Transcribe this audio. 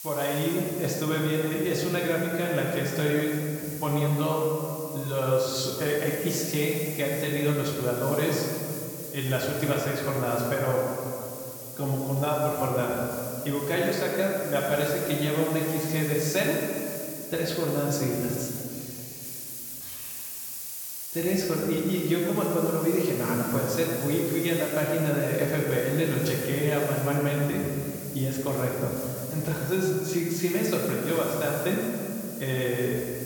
por ahí estuve viendo, eh, es una gráfica en la que estoy poniendo... Los eh, XG que han tenido los jugadores en las últimas seis jornadas, pero como jornada por jornada. Y Bucayo saca, me aparece que lleva un XG de cero tres jornadas seguidas. Tres jornadas. Y, y yo como, cuando lo vi dije no, no puede ser. Voy, fui a la página de FPL, lo chequeé manualmente y es correcto. Entonces sí, sí me sorprendió bastante. Eh,